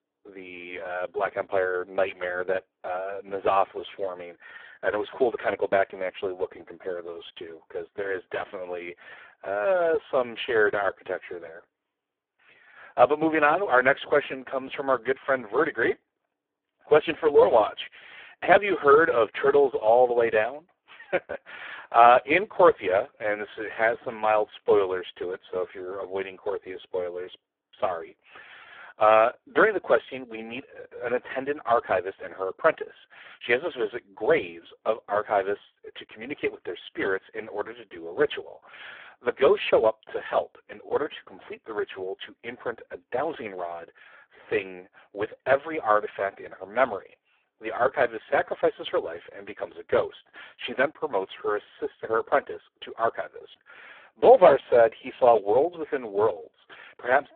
the, uh, Black Empire nightmare that, uh, Nazoth was forming. And it was cool to kind of go back and actually look and compare those two, because there is definitely, uh, some shared architecture there. Uh, but moving on, our next question comes from our good friend Verdigree. Question for Lorewatch. Have you heard of Turtles All the Way Down? uh, in Corthia, and this has some mild spoilers to it, so if you're avoiding Corthia spoilers, sorry. Uh, during the questing, we meet an attendant archivist and her apprentice. She has us visit graves of archivists to communicate with their spirits in order to do a ritual. The ghosts show up to help in order to complete the ritual to imprint a dowsing rod thing with every artifact in her memory the archivist sacrifices her life and becomes a ghost. She then promotes her assist, her apprentice to archivist. Bolvar said he saw worlds within worlds. Perhaps